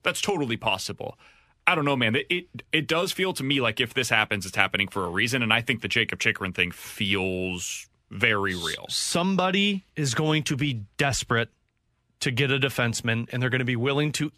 That's totally possible. I don't know, man. It, it, it does feel to me like if this happens, it's happening for a reason. And I think the Jacob Chickering thing feels very real. Somebody is going to be desperate to get a defenseman and they're going to be willing to